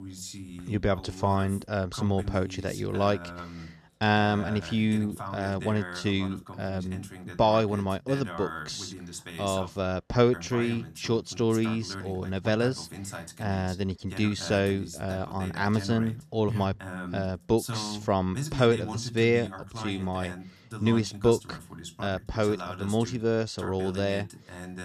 you'll be able to find um, some more poetry that you'll like. Um, And if you uh, wanted to, Buy one of my other books of uh, poetry, short stories, or novellas, uh, then you can do so uh, on Amazon. All of my uh, books, from Poet of the Sphere up to my newest book, uh, Poet of the Multiverse, are all there.